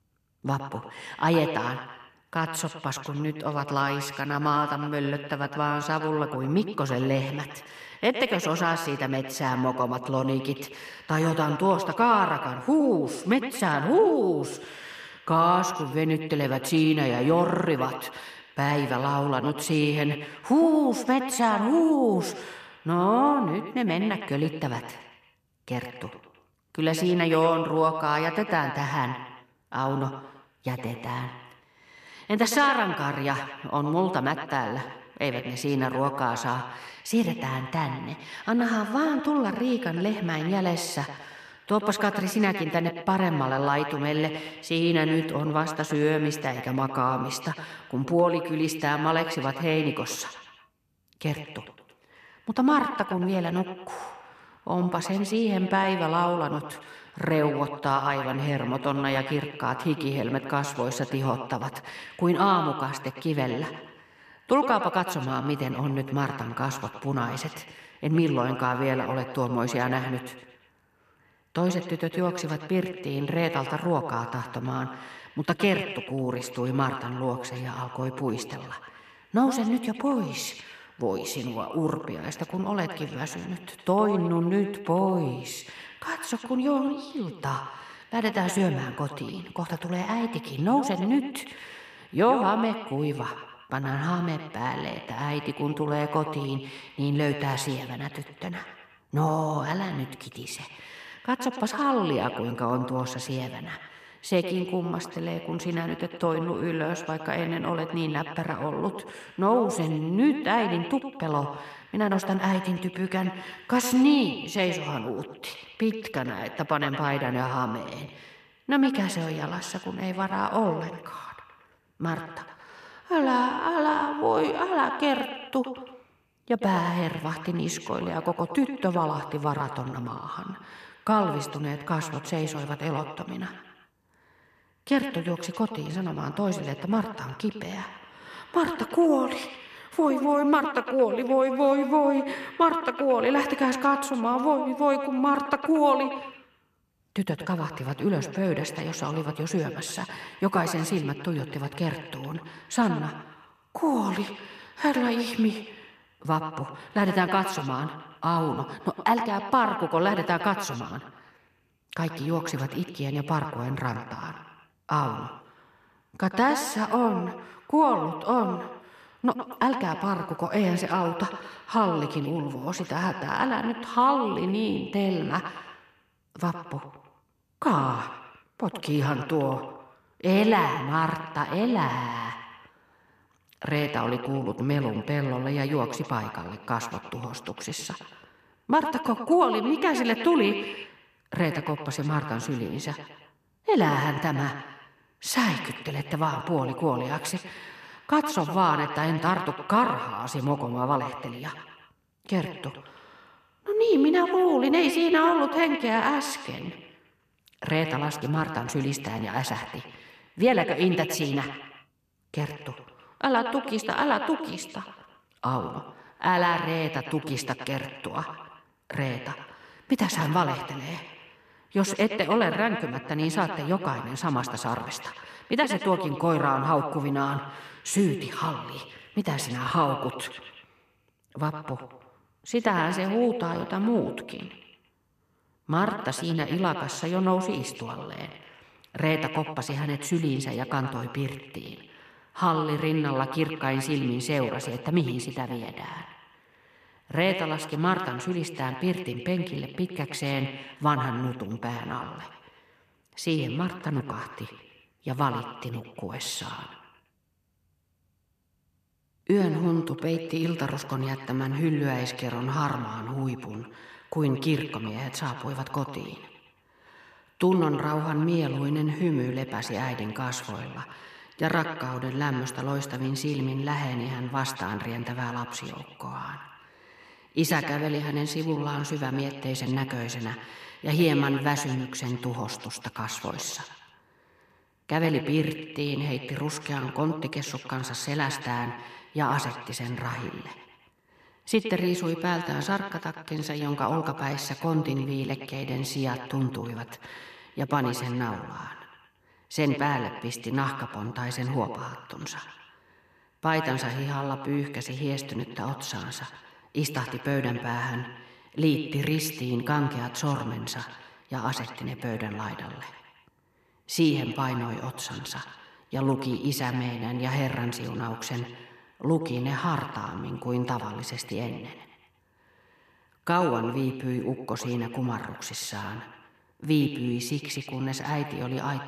Vappu. Ajetaan. Katsoppas, kun nyt ovat laiskana, maata möllyttävät vaan savulla kuin Mikkosen lehmät. Ettekös osaa siitä metsään mokomat lonikit? Tai tuosta kaarakan, huus, metsään huus. Kaas, kun venyttelevät siinä ja jorrivat. Päivä laulanut siihen, huus, metsään huus. No, nyt ne mennä kölittävät, kerttu. Kyllä siinä joon ruokaa jätetään tähän, Auno, jätetään. Entä saarankarja on multa mättäällä? Eivät ne siinä ruokaa saa. Siirretään tänne. Annahan vaan tulla Riikan lehmäin jälessä. Tuoppas Katri sinäkin tänne paremmalle laitumelle. Siinä nyt on vasta syömistä eikä makaamista, kun puoli kylistää maleksivat heinikossa. Kerttu. Mutta Martta kun vielä nukkuu. Onpa sen siihen päivä laulanut, reuvottaa aivan hermotonna ja kirkkaat hikihelmet kasvoissa tihottavat, kuin aamukaste kivellä. Tulkaapa katsomaan, miten on nyt Martan kasvot punaiset. En milloinkaan vielä ole tuomoisia nähnyt. Toiset tytöt juoksivat pirttiin Reetalta ruokaa tahtomaan, mutta kerttu kuuristui Martan luokse ja alkoi puistella. Nouse nyt jo pois! Voi sinua urpiaista, kun oletkin väsynyt. Toinnu nyt pois. Katso, kun jo on ilta. Lähdetään syömään kotiin. Kohta tulee äitikin. Nouse nyt. Jo hame kuiva. Pannaan hame päälle, että äiti kun tulee kotiin, niin löytää sievänä tyttönä. No, älä nyt kitise. Katsoppas hallia, kuinka on tuossa sievänä. Sekin kummastelee, kun sinä nyt et toinu ylös, vaikka ennen olet niin näppärä ollut. Nousen nyt, äidin tuppelo. Minä nostan äitin typykän. Kas niin, seisohan uutti. Pitkänä, että panen paidan ja hameen. No mikä se on jalassa, kun ei varaa ollenkaan? Martta. Älä, älä, voi, älä kerttu. Ja pää hervahti niskoille ja koko tyttö valahti varatonna maahan. Kalvistuneet kasvot seisoivat elottomina. Kerttu juoksi kotiin sanomaan toisille, että Martta on kipeä. Martta kuoli. Voi voi, Marta kuoli. Voi voi voi. Martta kuoli. Lähtekääs katsomaan. Voi voi, kun Marta kuoli. Tytöt kavahtivat ylös pöydästä, jossa olivat jo syömässä. Jokaisen silmät tuijottivat Kerttuun. Sanna kuoli. Herra ihmi. Vappu. Lähdetään katsomaan. Auno. No älkää parkuko, lähdetään katsomaan. Kaikki juoksivat itkien ja parkuen rantaan. Auno. Ka tässä on. Kuollut on. No älkää parkuko, eihän se auta. Hallikin ulvoo sitä hätää. Älä nyt halli niin, telmä. Vappu. Kaa. Potkiihan tuo. Elää, Martta, elää. Reeta oli kuullut melun pellolle ja juoksi paikalle kasvot tuhostuksissa. Martako kuoli, mikä sille tuli? Reeta koppasi Martan syliinsä. Elähän tämä, säikyttelette vaan puoli kuoliaksi. Katso vaan, että en tartu karhaasi mokoma valehtelija. Kerttu, no niin minä luulin, ei siinä ollut henkeä äsken. Reeta laski Martan sylistään ja äsähti. Vieläkö intät siinä? Kerttu, älä tukista, älä tukista. Auno, älä Reeta tukista kerttua. Reeta, mitä hän valehtelee? Jos ette ole ränkymättä, niin saatte jokainen samasta sarvesta. Mitä se tuokin koira on haukkuvinaan? Syyti halli, mitä sinä haukut? Vappu, sitähän se huutaa jota muutkin. Martta siinä ilakassa jo nousi istualleen. Reeta koppasi hänet syliinsä ja kantoi pirttiin. Halli rinnalla kirkkain silmin seurasi, että mihin sitä viedään. Reeta laski Martan sylistään Pirtin penkille pitkäkseen vanhan nutun pään alle. Siihen Martta nukahti ja valitti nukkuessaan. Yön huntu peitti iltaruskon jättämän hyllyäiskeron harmaan huipun, kuin kirkkomiehet saapuivat kotiin. Tunnon rauhan mieluinen hymy lepäsi äidin kasvoilla, ja rakkauden lämmöstä loistavin silmin läheni hän vastaan rientävää lapsijoukkoaan. Isä käveli hänen sivullaan syvämietteisen näköisenä ja hieman väsymyksen tuhostusta kasvoissa. Käveli pirttiin, heitti ruskean konttikessukkansa selästään ja asetti sen rahille. Sitten riisui päältään sarkkatakkinsa, jonka olkapäissä kontin viilekkeiden sijat tuntuivat, ja pani sen naulaan. Sen päälle pisti nahkapontaisen huopahattunsa. Paitansa hihalla pyyhkäsi hiestynyttä otsaansa, istahti pöydän päähän, liitti ristiin kankeat sormensa ja asetti ne pöydän laidalle. Siihen painoi otsansa ja luki isämeidän ja herran siunauksen, luki ne hartaammin kuin tavallisesti ennen. Kauan viipyi ukko siinä kumarruksissaan viipyi siksi, kunnes äiti oli